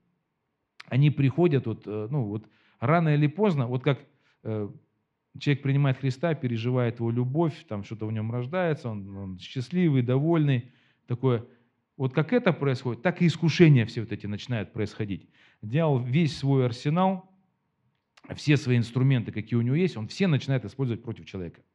они приходят, вот, ну, вот рано или поздно, вот как э, Человек принимает Христа, переживает его любовь, там что-то в нем рождается, он, он счастливый, довольный. Такое, вот как это происходит, так и искушения все вот эти начинают происходить. Дьявол весь свой арсенал, все свои инструменты, какие у него есть, он все начинает использовать против человека.